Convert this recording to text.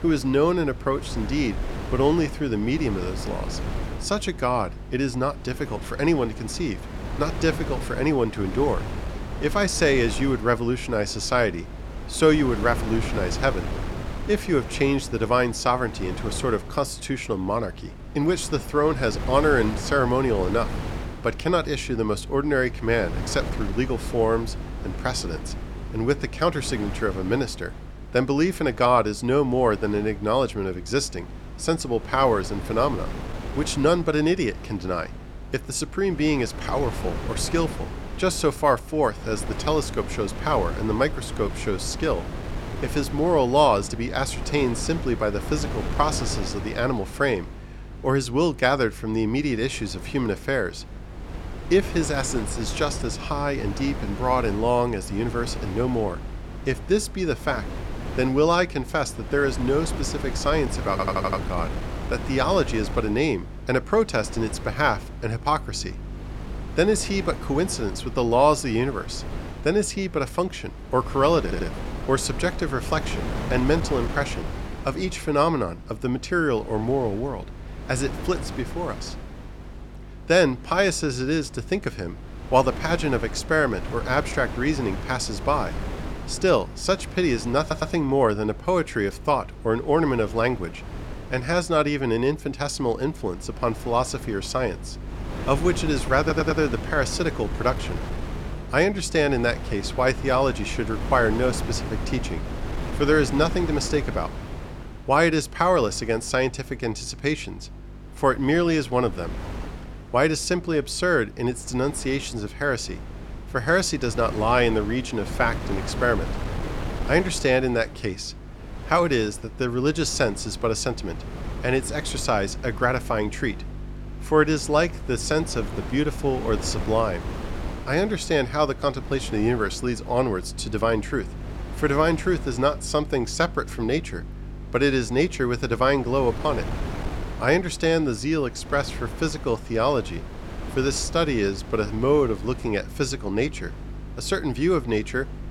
is known and approached indeed, but only through the medium of those laws. Such a God it is not difficult for anyone to conceive, not difficult for anyone to endure. If I say, as you would revolutionize society, so you would revolutionize heaven, if you have changed the divine sovereignty into a sort of constitutional monarchy, in which the throne has honor and ceremonial enough, but cannot issue the most ordinary command except through legal forms and precedents, and with the countersignature of a minister, then belief in a God is no more than an acknowledgment of existing, sensible powers and phenomena, which none but an idiot can deny. If the supreme being is powerful or skillful, just so far forth as the telescope shows power and the microscope shows skill, if his moral law is to be ascertained simply by the physical processes of the animal frame, or his will gathered from the immediate issues of human affairs, if his essence is just as high and deep and broad and long as the universe and no more, if this be the fact, then will I confess that there is no specific science about God, that theology is but a name and a protest in its behalf and hypocrisy? Then is he but coincidence with the laws of the universe? Then is he but a function or correlative? Or subjective reflection and mental impression of each phenomenon of the material or moral world as it flits before us. Then, pious as it is to think of him while the pageant of experiment or abstract reasoning passes by, still such pity is nothing more than a poetry of thought or an ornament of language, and has not even an infinitesimal influence upon philosophy or science, of which it is rather the parasitical production. I understand in that case why theology should require no specific teaching, for there is nothing to mistake about. Why it is powerless against scientific anticipations, for it merely is one of them. Why it is simply absurd in its denunciations of heresy, for heresy does not lie in the region of fact and experiment. I understand in that case how it is that the religious sense is but a sentiment, and its exercise a gratifying treat, for it is like the sense of the beautiful or the sublime. I understand how the contemplation of the universe leads onwards to divine truth, for divine truth is not something separate from nature, but it is nature with a divine glow upon it. I understand the zeal expressed for physical theology, for this study is but a mode of looking at physical nature, a certain view of nature,